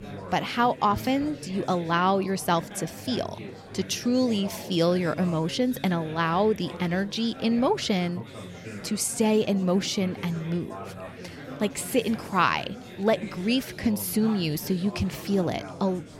but how often do you allow yourself to feel, to truly feel your emotions and allow the energy in motion to stay in motion and move? like sit and cry let grief consume you so you can feel it